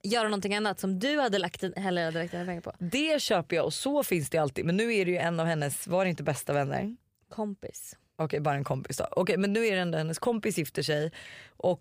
göra någonting annat som du hade lagt, hellre hade lagt dina pengar på. Det köper jag och så finns det alltid. Men nu är det ju en av hennes, var inte bästa vänner? Kompis. Okej okay, bara en kompis då. Okej okay, men nu är det ändå hennes kompis efter gifter sig